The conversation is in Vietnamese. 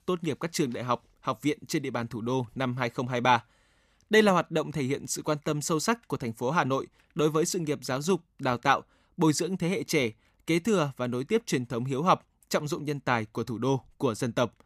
tốt nghiệp các trường đại học, học viện trên địa bàn thủ đô năm 2023. Đây là hoạt động thể hiện sự quan tâm sâu sắc của thành phố Hà Nội đối với sự nghiệp giáo dục, đào tạo, bồi dưỡng thế hệ trẻ, kế thừa và nối tiếp truyền thống hiếu học, trọng dụng nhân tài của thủ đô, của dân tộc.